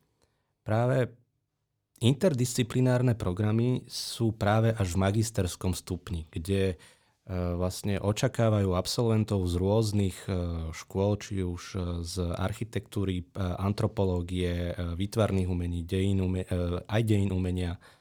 práve interdisciplinárne programy sú práve až v magisterskom stupni, kde vlastne očakávajú absolventov z rôznych škôl, či už z architektúry, antropológie, vytvarných umení, dejín umenia, aj dejín umenia,